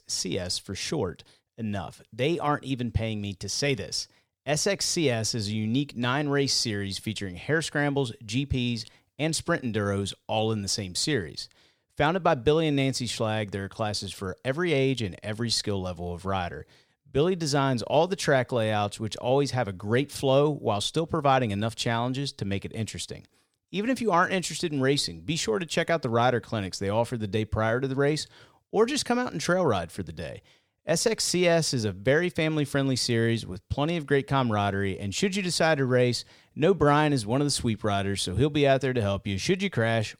for short enough. They aren't even paying me to say this. SXCS is a unique nine race series featuring hair scrambles, GPs, and sprint enduros all in the same series. Founded by Billy and Nancy Schlag, there are classes for every age and every skill level of rider. Billy designs all the track layouts which always have a great flow while still providing enough challenges to make it interesting. Even if you aren't interested in racing, be sure to check out the rider clinics they offer the day prior to the race or just come out and trail ride for the day. SXCS is a very family-friendly series with plenty of great camaraderie and should you decide to race, no Brian is one of the sweep riders so he'll be out there to help you should you crash